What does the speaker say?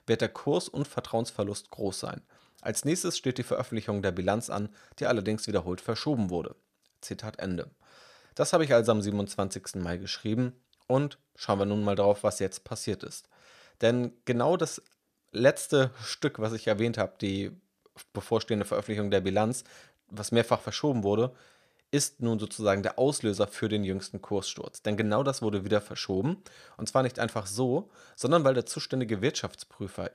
wird der Kurs- und Vertrauensverlust groß sein. Als nächstes steht die Veröffentlichung der Bilanz an, die allerdings wiederholt verschoben wurde. Zitat Ende. Das habe ich also am 27. Mai geschrieben. Und schauen wir nun mal drauf, was jetzt passiert ist. Denn genau das letzte Stück, was ich erwähnt habe, die... Bevorstehende Veröffentlichung der Bilanz, was mehrfach verschoben wurde, ist nun sozusagen der Auslöser für den jüngsten Kurssturz. Denn genau das wurde wieder verschoben. Und zwar nicht einfach so, sondern weil der zuständige Wirtschaftsprüfer